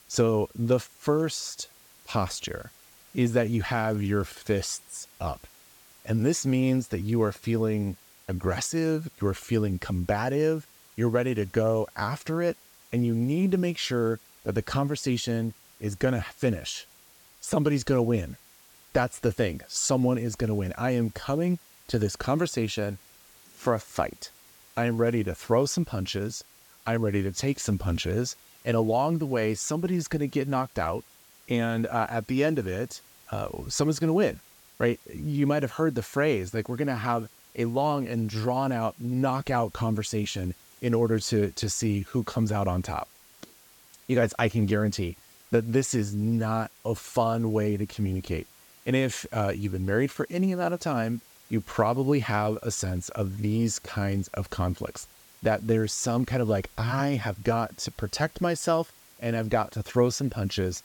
So the first posture is that you have your fists up, and this means that you are feeling. Aggressive, you're feeling combative, you're ready to go after it, and you need to make sure that the conversation is going to finish. Somebody's going to win. That's the thing. Someone is going to win. I am coming to this conversation for a fight. I am ready to throw some punches. I'm ready to take some punches. And along the way, somebody's going to get knocked out. And uh, at the end of it, uh, someone's going to win, right? You might have heard the phrase, like, we're going to have. A long and drawn out knockout conversation in order to, to see who comes out on top. You guys, I can guarantee that this is not a fun way to communicate. And if uh, you've been married for any amount of time, you probably have a sense of these kinds of conflicts that there's some kind of like, I have got to protect myself and I've got to throw some punches